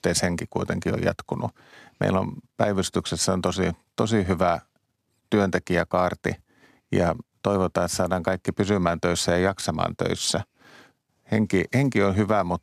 kuitenkin on jatkunut. Meillä on päivystyksessä on tosi, tosi hyvä työntekijäkaarti ja toivotaan, että saadaan kaikki pysymään töissä ja jaksamaan töissä. Henki, henki on hyvä,